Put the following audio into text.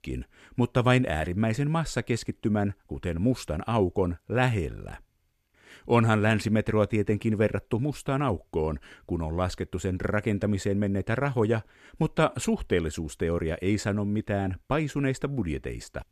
mutta vain äärimmäisen massakeskittymän, kuten mustan aukon, lähellä. Onhan länsimetroa tietenkin verrattu mustaan aukkoon, kun on laskettu sen rakentamiseen menneitä rahoja, mutta suhteellisuusteoria ei sano mitään paisuneista budjeteista.